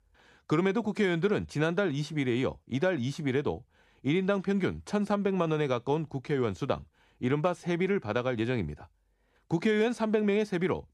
그럼에도 국회의원들은 지난달 20일에 이어 이달 20일에도 1인당 평균 1,300만 원에 가까운 국회의원 수당, 이른바 세비를 받아갈 예정입니다. 국회의원 300명의 세비로